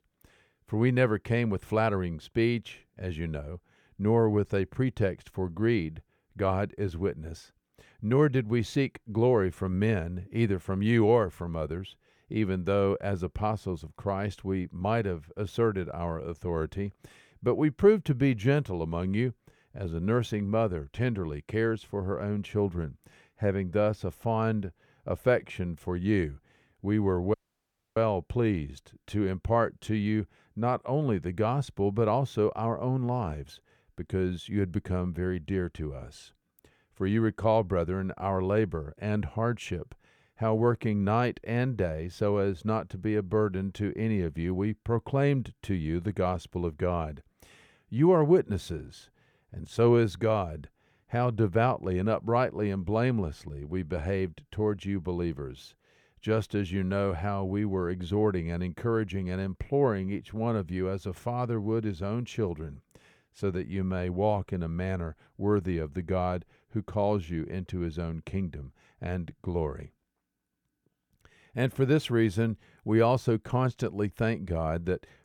For we never came with flattering speech, as you know, nor with a pretext for greed, God is witness. Nor did we seek glory from men, either from you or from others, even though as apostles of Christ we might have asserted our authority. But we proved to be gentle among you. As a nursing mother tenderly cares for her own children, having thus a fond affection for you, we were well pleased to impart to you not only the gospel, but also our own lives, because you had become very dear to us. For you recall, brethren, our labor and hardship, how working night and day so as not to be a burden to any of you, we proclaimed to you the gospel of God. You are witnesses. And so is God, how devoutly and uprightly and blamelessly we behaved towards you believers, just as you know how we were exhorting and encouraging and imploring each one of you as a father would his own children, so that you may walk in a manner worthy of the God who calls you into his own kingdom and glory. And for this reason we also constantly thank God that.